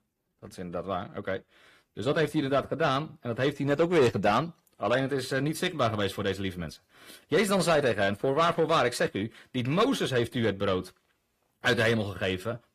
dat is inderdaad waar. Oké, okay. dus dat heeft hij inderdaad gedaan. En dat heeft hij net ook weer gedaan. Alleen het is niet zichtbaar geweest voor deze lieve mensen. Jezus dan zei tegen hen: Voorwaar, voorwaar, ik zeg u: dit Mozes heeft u het brood uit de hemel gegeven,